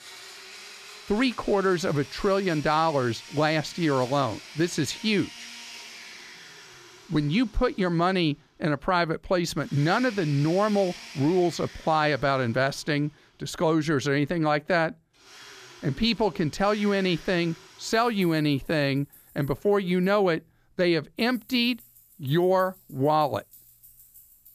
three quarters of a trillion dollars last year alone. This is huge. When you put your money in a private placement, none of the normal rules apply about investing, disclosures, or anything like that. And people can tell you anything, sell you anything, and before you know it, they have emptied your wallet.